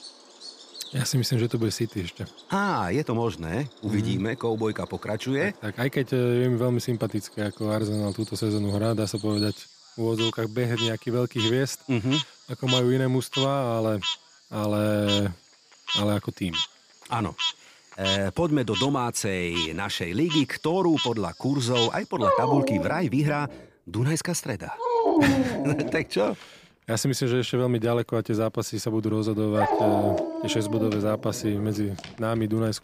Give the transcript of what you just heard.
Ja si myslím, že to bude City ešte. Á, je to možné. Uvidíme, hmm. koubojka pokračuje. Tak, tak, aj keď je veľmi sympatické, ako Arsenal túto sezónu hrá, dá sa povedať, uvozovkách, beh nejakých veľkých hviezd, mm-hmm. ako majú iné mústva, ale, ale, ale ako tým. Áno. E, poďme do domácej našej ligy, ktorú podľa kurzov aj podľa tabulky vraj vyhrá Dunajská streda. tak čo? Ja si myslím, že ešte veľmi ďaleko a tie zápasy sa budú rozhodovať. E, tie šestbodové zápasy medzi nami,